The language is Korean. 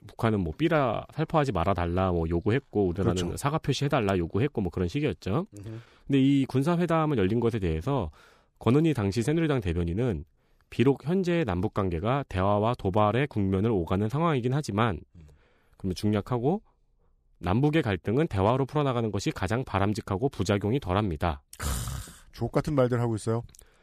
북한은 뭐 비라 살포하지 말아 달라 뭐 요구했고 우리라는 그렇죠. 사과 표시 해달라 요구했고 뭐 그런 식이었죠. 근데이 군사 회담을 열린 것에 대해서 권은희 당시 새누리당 대변인은 비록 현재의 남북관계가 대화와 도발의 국면을 오가는 상황이긴 하지만 그러 중략하고 남북의 갈등은 대화로 풀어나가는 것이 가장 바람직하고 부작용이 덜합니다. 좋 같은 말들 하고 있어요.